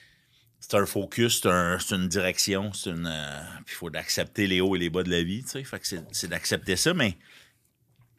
C'est un focus, c'est, un, c'est une direction, c'est une. Euh, puis il faut accepter les hauts et les bas de la vie, tu sais. Fait que c'est, c'est d'accepter ça, mais.